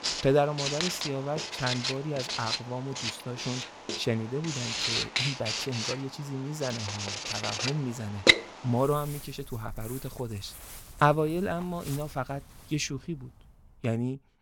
پدر و مادر سیاوش چند باری از اقوام و دوستاشون شنیده بودند که این بچه انگار یه چیزی میزنه ها توهم میزنه ما رو هم میکشه تو هپروت خودش اوایل اما اینا فقط یه شوخی بود یعنی